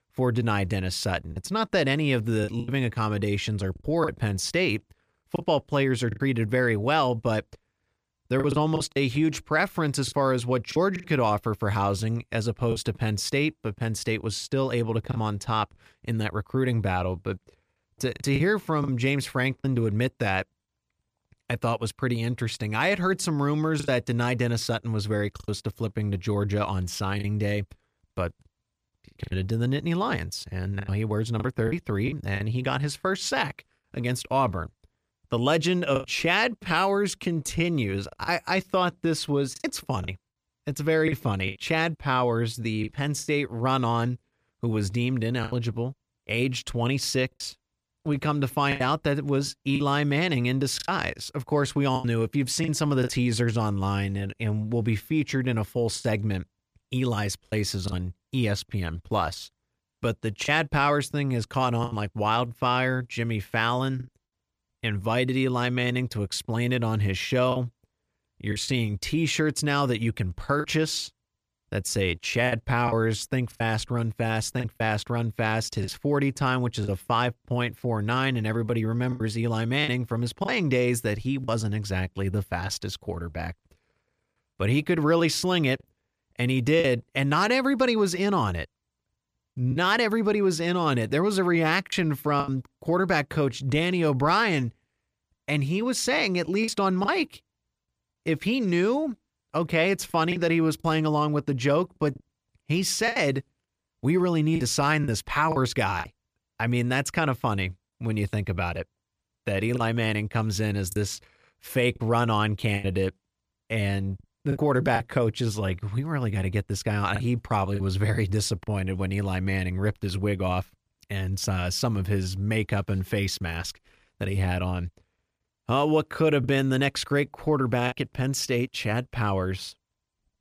for Denied Dennis Sutton. It's not that any of the living accommodations are poor at Penn State, football players are treated very well, but. There was almost a huge preference as far as what Georgia could offer for housing as opposed to Penn State, but Penn State was still able to come on top in that recruiting battle. But to, to hear from James Franklin to admit that, I thought was pretty interesting. I had heard some rumors that Deny Dennis Sutton was very close to flipping to Georgia on signing day, but he committed to the Nittany Lions, and now he wears number 33, and he got his first sack against Auburn. The legend of Chad Powers continues. I, I thought this was, it's funny. It's very funny. Chad Powers, the Penn State run on who was deemed ineligible, age 26. We come to find out that it was Eli Manning in disguise. Of course, we all knew if you've seen some of the teasers online it, and will be featured in a full segment, Eli's Places on ESPN. Plus, But the Chad Powers thing has caught on like wildfire, Jimmy Fallon. Invited Eli Manning to explain it on his show. You're seeing t shirts now that you can purchase that say Chad Powers, think fast, run fast, think fast, run fast, his 40 time, which is a 5.49. And everybody remembers Eli Manning from his playing days that he wasn't exactly the fastest quarterback, but he could really sling it, and he did. And not everybody was in on it. Not everybody was in on it. There was a reaction from quarterback coach Danny O'Brien, and he was saying, at least on Mike, if he knew, okay, it's funny that he was playing along with the joke, but he said, we really need to sign this Powers guy. I mean, that's kind of funny when you think about it that Eli Manning comes in as this fake run on candidate and the quarterback coach is like we really gotta get this guy on he probably was very disappointed when eli manning ripped his wig off and uh, some of his makeup and face mask that he had on oh uh, what could have been the next great quarterback at penn state chad powers